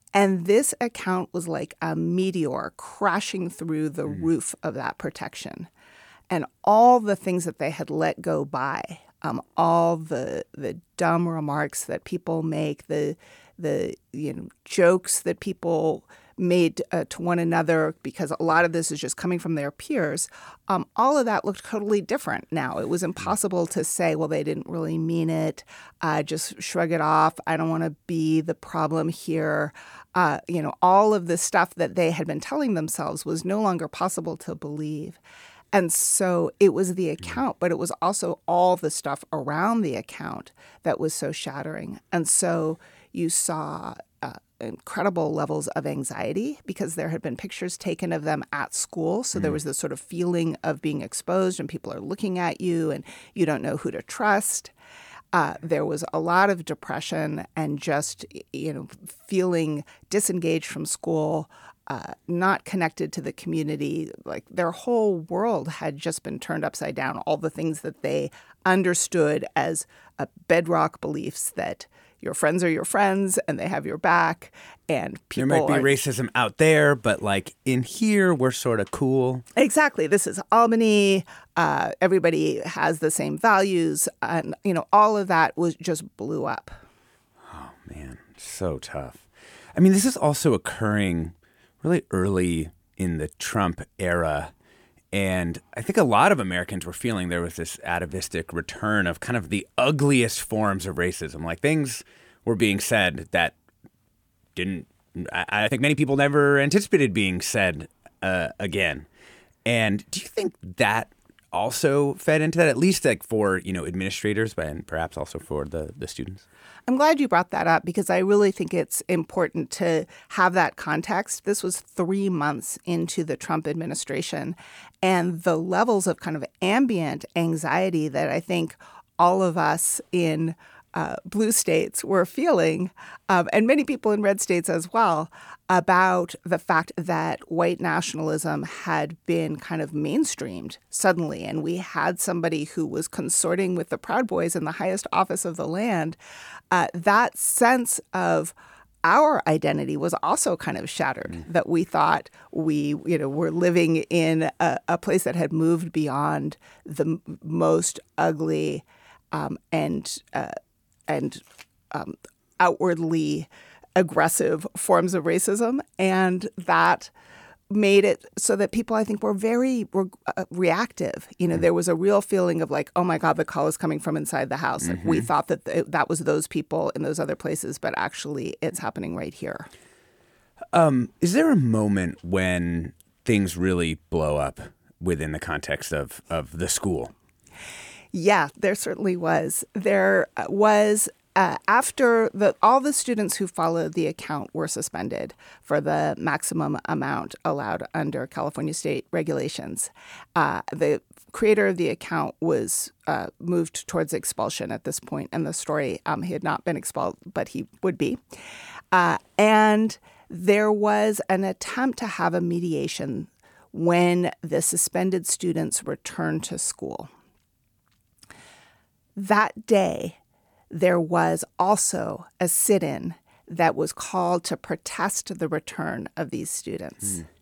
And this account was like a meteor crashing through the mm-hmm. roof of that protection. And all the things that they had let go by. Um, all the the dumb remarks that people make, the the you know jokes that people made uh, to one another, because a lot of this is just coming from their peers. Um, all of that looked totally different now. It was impossible to say, well, they didn't really mean it. Uh, just shrug it off. I don't want to be the problem here. Uh, you know, all of the stuff that they had been telling themselves was no longer possible to believe and so it was the account but it was also all the stuff around the account that was so shattering and so you saw uh, incredible levels of anxiety because there had been pictures taken of them at school so there was this sort of feeling of being exposed and people are looking at you and you don't know who to trust uh, there was a lot of depression and just you know feeling disengaged from school uh, not connected to the community like their whole world had just been turned upside down all the things that they understood as a bedrock beliefs that your friends are your friends and they have your back and people. there might be are... racism out there but like in here we're sort of cool exactly this is albany uh, everybody has the same values and you know all of that was just blew up oh man so tough i mean this is also occurring really early in the trump era and i think a lot of americans were feeling there was this atavistic return of kind of the ugliest forms of racism like things were being said that didn't i, I think many people never anticipated being said uh, again and do you think that also fed into that at least like for you know administrators but and perhaps also for the the students I'm glad you brought that up because I really think it's important to have that context. This was three months into the Trump administration, and the levels of kind of ambient anxiety that I think all of us in uh, blue states were feeling, uh, and many people in red states as well, about the fact that white nationalism had been kind of mainstreamed suddenly, and we had somebody who was consorting with the Proud Boys in the highest office of the land. Uh, that sense of our identity was also kind of shattered. Mm. That we thought we, you know, were living in a, a place that had moved beyond the m- most ugly. Um, and uh, and um, outwardly aggressive forms of racism, and that made it so that people, I think, were very re- uh, reactive. You know, mm-hmm. there was a real feeling of like, "Oh my God, the call is coming from inside the house." Mm-hmm. Like we thought that th- that was those people in those other places, but actually, it's happening right here. Um, is there a moment when things really blow up within the context of of the school? yeah, there certainly was. there was, uh, after the, all the students who followed the account were suspended for the maximum amount allowed under california state regulations, uh, the creator of the account was uh, moved towards expulsion at this point, and the story, um, he had not been expelled, but he would be. Uh, and there was an attempt to have a mediation when the suspended students returned to school. That day, there was also a sit in that was called to protest the return of these students. Mm.